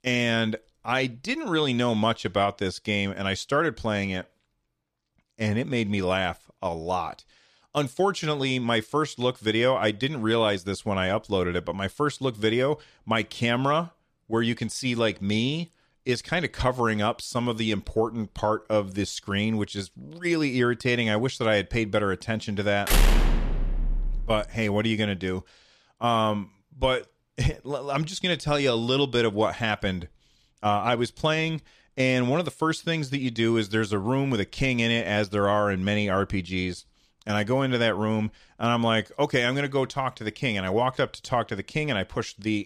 And I didn't really know much about this game, and I started playing it, and it made me laugh a lot. Unfortunately, my first look video, I didn't realize this when I uploaded it, but my first look video, my camera, where you can see like me, is kind of covering up some of the important part of this screen, which is really irritating. I wish that I had paid better attention to that. But hey, what are you going to do? Um, but I'm just going to tell you a little bit of what happened. Uh, I was playing, and one of the first things that you do is there's a room with a king in it, as there are in many RPGs. And I go into that room, and I'm like, okay, I'm going to go talk to the king. And I walked up to talk to the king, and I pushed the